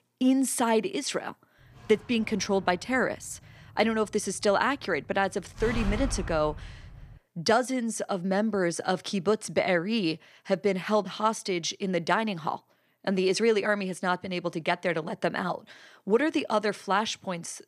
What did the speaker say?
inside Israel that's being controlled by terrorists. I don't know if this is still accurate, but as of 30 minutes ago, Dozens of members of Kibbutz Beeri have been held hostage in the dining hall, and the Israeli army has not been able to get there to let them out. What are the other flashpoints